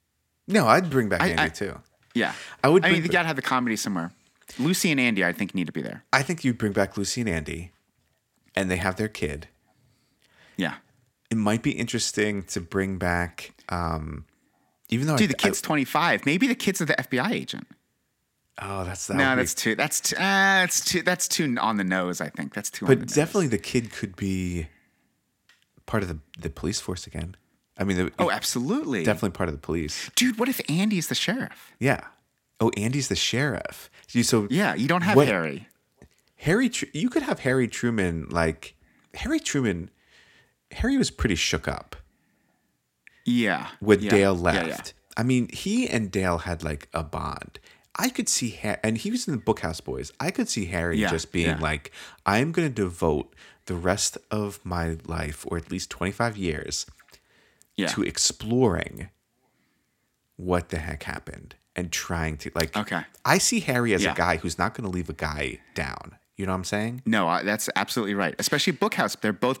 No, I'd bring back I, Andy I, too. Yeah. I would I bring mean back. the gotta have the comedy somewhere. Lucy and Andy, I think, need to be there. I think you'd bring back Lucy and Andy and they have their kid. Yeah. It might be interesting to bring back um, even though Dude, I the kids twenty five. Maybe the kids are the FBI agent. Oh, that's that. No, be... that's too. That's too, uh, that's too. That's too on the nose. I think that's too. But on the definitely, nose. the kid could be part of the the police force again. I mean, the, oh, absolutely, definitely part of the police. Dude, what if Andy's the sheriff? Yeah. Oh, Andy's the sheriff. So yeah, you don't have what, Harry. Harry, you could have Harry Truman. Like Harry Truman. Harry was pretty shook up. Yeah. With yeah. Dale left, yeah, yeah. I mean, he and Dale had like a bond. I could see Harry, and he was in the Bookhouse Boys. I could see Harry yeah, just being yeah. like, "I'm going to devote the rest of my life, or at least 25 years, yeah. to exploring what the heck happened and trying to like." Okay, I see Harry as yeah. a guy who's not going to leave a guy down. You know what I'm saying? No, I, that's absolutely right. Especially Bookhouse; they're both